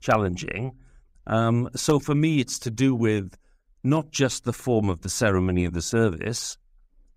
challenging. Um, so for me, it's to do with. Not just the form of the ceremony of the service,